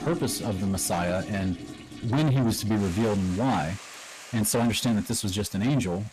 of the messiah and when he was to be revealed and why and so i understand that this was just an angel